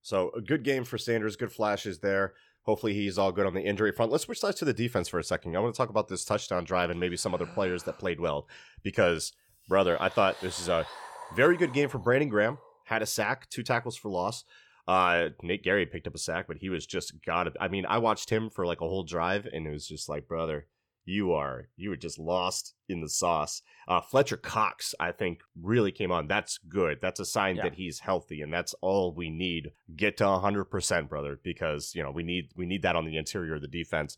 So, a good game for Sanders. Good flashes there. Hopefully, he's all good on the injury front. Let's switch sides to the defense for a second. I want to talk about this touchdown drive and maybe some other players that played well. Because, brother, I thought this is a very good game for Brandon Graham had a sack two tackles for loss uh, nate gary picked up a sack but he was just got it i mean i watched him for like a whole drive and it was just like brother you are you were just lost in the sauce uh, fletcher cox i think really came on that's good that's a sign yeah. that he's healthy and that's all we need get to 100% brother because you know we need we need that on the interior of the defense